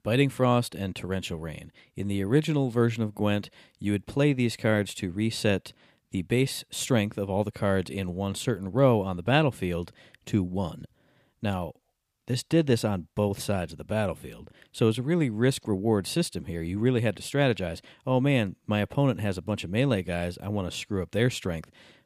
biting frost and torrential rain in the original version of gwent you would play these cards to reset the base strength of all the cards in one certain row on the battlefield to one now this did this on both sides of the battlefield so it was a really risk reward system here you really had to strategize oh man my opponent has a bunch of melee guys i want to screw up their strength